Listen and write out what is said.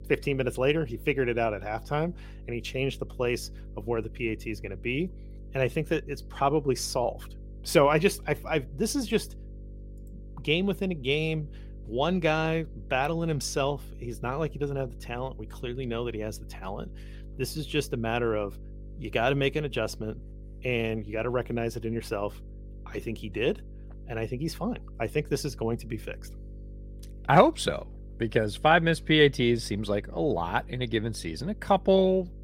15 minutes later, he figured it out at halftime and he changed the place of where the P.A.T. is going to be. And I think that it's probably solved. So I just I this is just game within a game. One guy battling himself. He's not like he doesn't have the talent. We clearly know that he has the talent. This is just a matter of you got to make an adjustment and you got to recognize it in yourself. I think he did and I think he's fine. I think this is going to be fixed. I hope so because 5 missed PATs seems like a lot in a given season. A couple